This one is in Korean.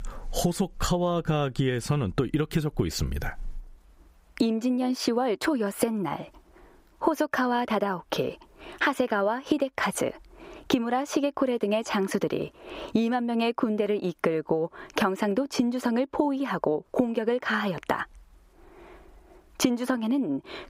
호소카와 가기에서는 또 이렇게 적고 있습니다. 임진년 10월 초여 셋날 호소카와 다다오키 하세가와 히데카즈, 기무라 시게코레 등의 장수들이 2만 명의 군대를 이끌고 경상도 진주성을 포위하고 공격을 가하였다. 진주성에는